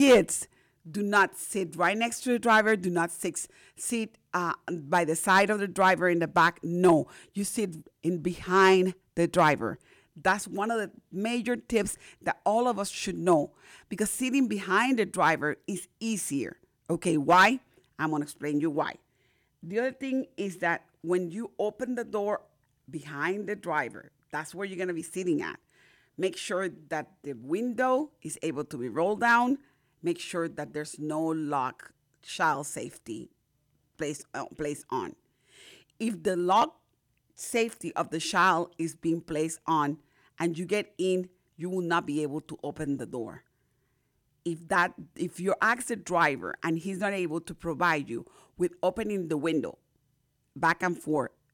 do not sit right next to the driver do not sit uh, by the side of the driver in the back no you sit in behind the driver that's one of the major tips that all of us should know because sitting behind the driver is easier okay why i'm going to explain you why the other thing is that when you open the door behind the driver, that's where you're going to be sitting at. Make sure that the window is able to be rolled down. Make sure that there's no lock, child safety placed on. If the lock safety of the child is being placed on and you get in, you will not be able to open the door. If that, if you ask the driver and he's not able to provide you with opening the window, back and forth,